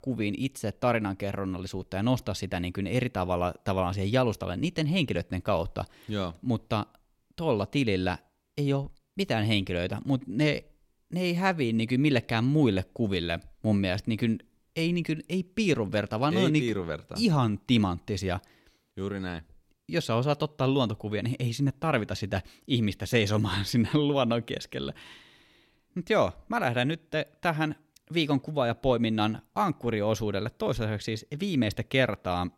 kuviin itse tarinankerronnallisuutta ja nostaa sitä niin kuin eri tavalla tavallaan siihen jalustalle niiden henkilöiden kautta, Joo. mutta tuolla tilillä ei ole mitään henkilöitä, mutta ne ne ei hävi niin kuin millekään muille kuville, mun mielestä. Niin kuin, ei niin ei piirun verta, vaan ei ne on ihan timanttisia. Juuri näin. Jos sä osaat ottaa luontokuvia, niin ei sinne tarvita sitä ihmistä seisomaan sinne luonnon keskellä. Mä lähden nyt tähän viikon kuva- ja poiminnan ankkuriosuudelle. Toisaalta siis viimeistä kertaa.